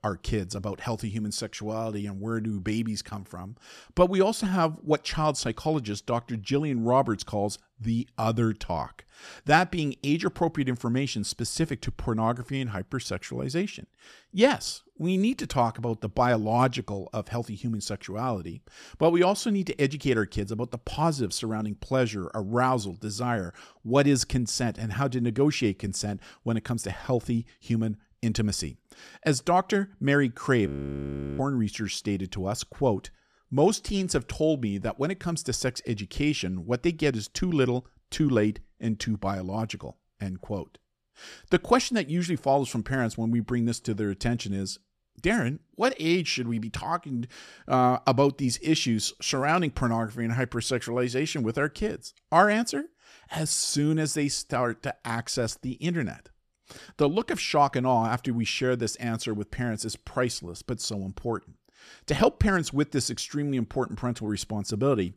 our kids about healthy human sexuality and where do babies come from, but we also have what child psychologist Dr. Jillian Roberts calls. The other talk, that being age appropriate information specific to pornography and hypersexualization. Yes, we need to talk about the biological of healthy human sexuality, but we also need to educate our kids about the positive surrounding pleasure, arousal, desire, what is consent, and how to negotiate consent when it comes to healthy human intimacy. As Dr. Mary Crabe, porn researcher, stated to us, quote, most teens have told me that when it comes to sex education, what they get is too little, too late, and too biological. End quote. The question that usually follows from parents when we bring this to their attention is, Darren, what age should we be talking uh, about these issues surrounding pornography and hypersexualization with our kids? Our answer? As soon as they start to access the internet. The look of shock and awe after we share this answer with parents is priceless, but so important. To help parents with this extremely important parental responsibility,